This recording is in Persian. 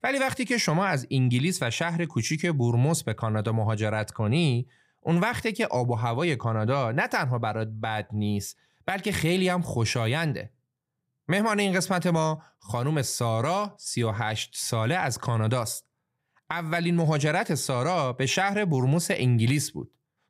ولی وقتی که شما از انگلیس و شهر کوچیک بورموس به کانادا مهاجرت کنی اون وقتی که آب و هوای کانادا نه تنها برات بد نیست بلکه خیلی هم خوشاینده مهمان این قسمت ما خانم سارا 38 ساله از کاناداست اولین مهاجرت سارا به شهر بورموس انگلیس بود